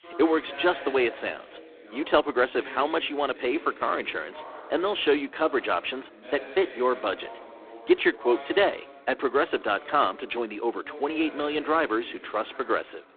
It works just the way it sounds. You tell Progressive how much you want to pay for car insurance, and they'll show you coverage options that fit your budget. Get your quote today at progressive.com to join the over 28 million drivers who trust Progressive.